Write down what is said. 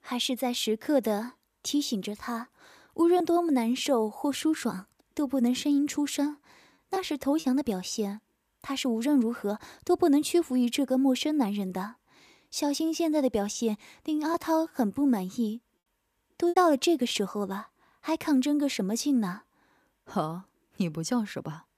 还是在时刻的提醒着他，无论多么难受或舒爽，都不能呻吟出声，那是投降的表现。他是无论如何都不能屈服于这个陌生男人的。小新现在的表现令阿涛很不满意，都到了这个时候了，还抗争个什么劲呢？好，你不叫是吧